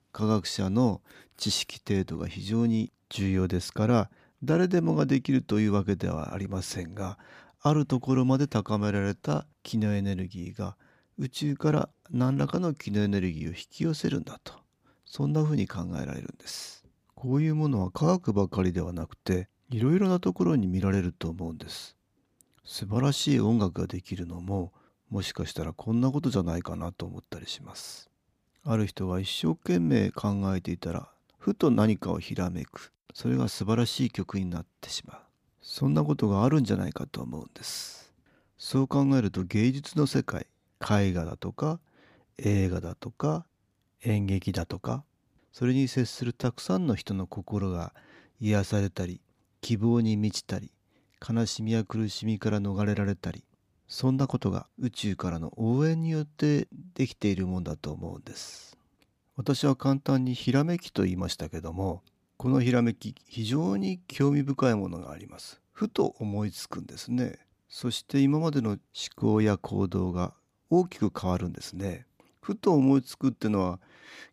科学者の知識程度が非常に重要ですから誰でもができるというわけではありませんがあるところまで高められた気のエネルギーが宇宙から何らかの気のエネルギーを引き寄せるんだとそんなふうに考えられるんです。こういうものは科学ばかりでではななくて、いろいろろろとところに見られると思うんです素晴らしい音楽ができるのももしかしたらこんなことじゃないかなと思ったりします。ある人は一生懸命考えていたら、ふと何かをひらめく。それが素晴らしい曲になってしまう。そんなことがあるんじゃないかと思うんです。そう考えると、芸術の世界、絵画だとか、映画だとか、演劇だとか、それに接するたくさんの人の心が癒されたり、希望に満ちたり、悲しみや苦しみから逃れられたり、そんなことが宇宙からの応援によってできているものだと思うんです。私は簡単にひらめきと言いましたけども、このひらめき非常に興味深いものがあります。ふと思いつくんですね。そして今までの思考や行動が大きく変わるんですね。ふと思いつくっていうのは